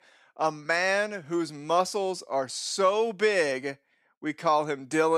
a man whose muscles are so big we call him